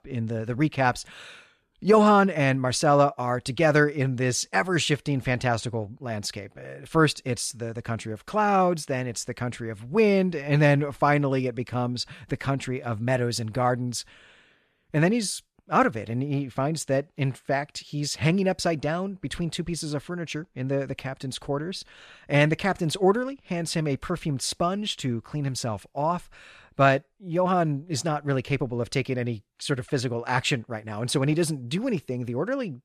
in the, the recaps. Johan and Marcella are together in this ever-shifting fantastical landscape. First it's the the country of clouds, then it's the country of wind, and then finally it becomes the country of meadows and gardens. And then he's out of it and he finds that in fact he's hanging upside down between two pieces of furniture in the the captain's quarters and the captain's orderly hands him a perfumed sponge to clean himself off but Johan is not really capable of taking any sort of physical action right now and so when he doesn't do anything the orderly